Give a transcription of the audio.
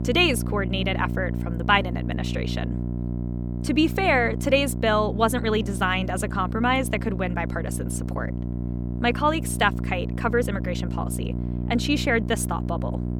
today's coordinated effort from the Biden administration. To be fair, today's bill wasn't really designed as a compromise that could win bipartisan support. My colleague Steph Kite covers immigration policy, and she shared this thought bubble.